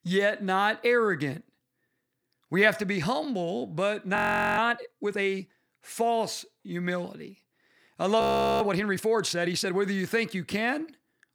yet not arrogant we have to be humble but not with a false humility I love what Henry Ford said. He said, Whether you think you can